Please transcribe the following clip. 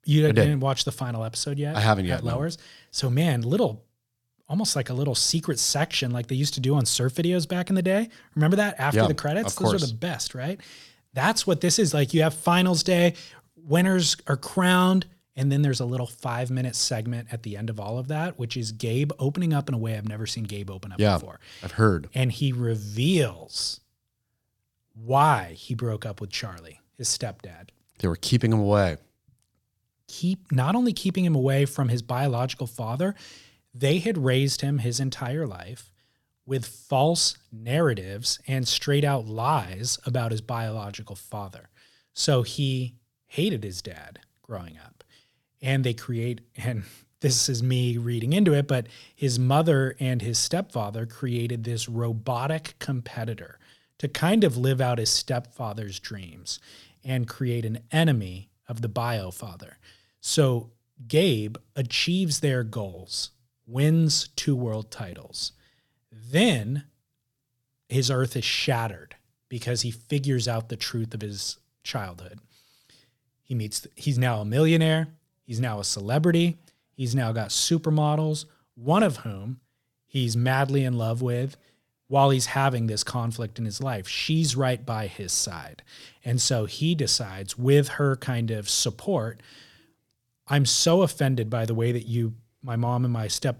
you did. didn't watch the final episode yet i haven't at yet lowers no. so man little almost like a little secret section like they used to do on surf videos back in the day remember that after yeah, the credits those course. are the best right that's what this is like you have finals day winners are crowned and then there's a little five minute segment at the end of all of that which is gabe opening up in a way i've never seen gabe open up yeah, before i've heard and he reveals why he broke up with charlie his stepdad they were keeping him away Keep not only keeping him away from his biological father, they had raised him his entire life with false narratives and straight out lies about his biological father. So he hated his dad growing up. And they create, and this is me reading into it, but his mother and his stepfather created this robotic competitor to kind of live out his stepfather's dreams and create an enemy of the bio father so gabe achieves their goals wins two world titles then his earth is shattered because he figures out the truth of his childhood he meets he's now a millionaire he's now a celebrity he's now got supermodels one of whom he's madly in love with while he's having this conflict in his life she's right by his side and so he decides with her kind of support I'm so offended by the way that you, my mom and my